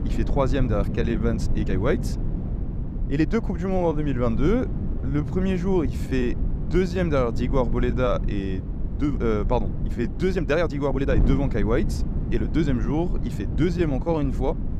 il fait troisième derrière Cal Evans et Kai White. Et les deux Coupes du Monde en 2022, le premier jour, il fait deuxième derrière D'Iguar Boleda, deux, euh, Boleda et devant Kai White. Et le deuxième jour, il fait deuxième encore une fois,